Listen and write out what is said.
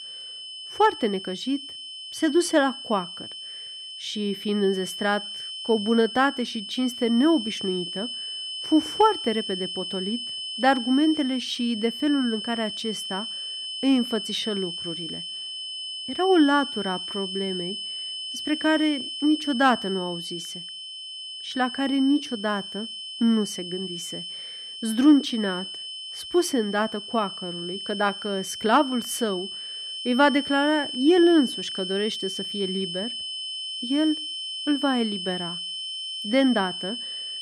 foarte necăjit, se duse la coacăr și, fiind înzestrat cu o bunătate și cinste neobișnuită, fu foarte repede potolit de argumentele și de felul în care acesta îi înfățișă lucrurile. Era o latură a problemei despre care niciodată nu auzise și la care niciodată nu se gândise. Zdruncinat, spuse îndată coacărului că dacă sclavul său îi va declara el însuși că dorește să fie liber, el îl va elibera. De îndată